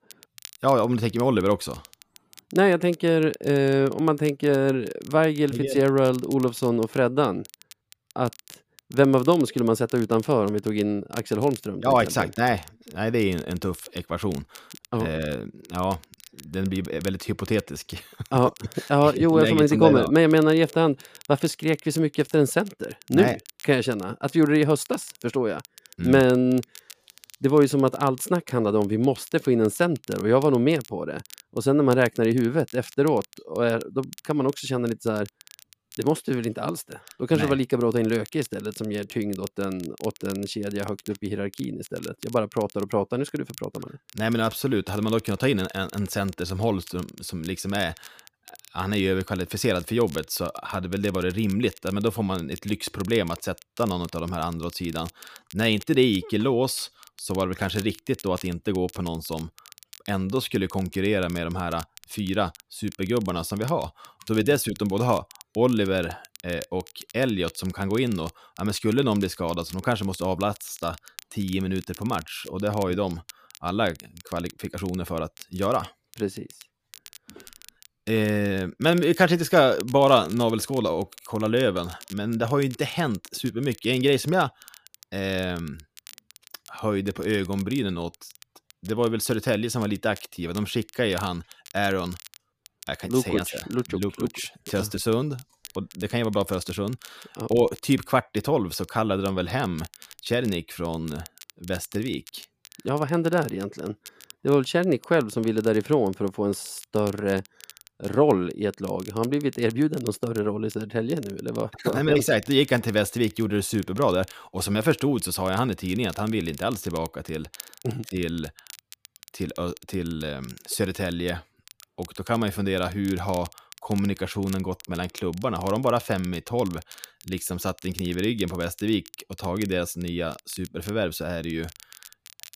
Ja, om du tänker med Oliver också. Nej, jag tänker eh, om man tänker Weigel, Fitzgerald, Olofsson och Freddan, att vem av dem skulle man sätta utanför om vi tog in Axel Holmström? Ja, exakt. Nej. Nej, det är ju en, en tuff ekvation. Ja. Eh, ja, den blir väldigt hypotetisk. Ja, jo, ja, inte kommer. In det men jag menar, i efterhand, varför skrek vi så mycket efter en center? Nu Nej. kan jag känna. Att vi gjorde det i höstas förstår jag. Mm. Men det var ju som att allt snack handlade om att vi måste få in en center. Och jag var nog med på det. Och sen när man räknar i huvudet efteråt, och är, då kan man också känna lite så här det måste vi väl inte alls det? Då kanske Nej. det var lika bra att ta in Löke istället som ger tyngd åt den kedja högt upp i hierarkin istället. Jag bara pratar och pratar. Nu ska du få prata med mig. Nej, men absolut. Hade man då kunnat ta in en, en center som håller som liksom är... Han är ju överkvalificerad för jobbet, så hade väl det varit rimligt. Men Då får man ett lyxproblem att sätta någon av de här andra åt sidan. När inte det gick i lås så var det väl kanske riktigt då att inte gå på någon som ändå skulle konkurrera med de här fyra supergubbarna som vi har. Då vi dessutom både har... Oliver och Elliot som kan gå in och, ja, men skulle någon bli skadad så de kanske måste avlasta tio minuter på match och det har ju de alla kvalifikationer för att göra. Precis. Eh, men vi kanske inte ska bara navelskåla och kolla Löven, men det har ju inte hänt supermycket. En grej som jag eh, höjde på ögonbrynen åt, det var väl Södertälje som var lite aktiva, de skickade ju han, Aaron, jag kan inte Luchuch, säga Luchuch, Luchuch, Luchuch. Och det kan ju vara bra för Östersund. Ja. Och typ kvart i tolv så kallade de väl hem Tjernik från Västervik. Ja, vad hände där egentligen? Det var väl själv som ville därifrån för att få en större roll i ett lag. Har han blivit erbjuden någon större roll i Södertälje nu, eller vad? Nej, ja, men exakt. Då gick han till Västervik, gjorde det superbra där. Och som jag förstod så sa jag, han i tidningen att han ville inte alls tillbaka till, till, till, till, till Södertälje och då kan man ju fundera hur har kommunikationen gått mellan klubbarna har de bara fem i tolv liksom satt en kniv i ryggen på Västervik och tagit deras nya superförvärv så är det ju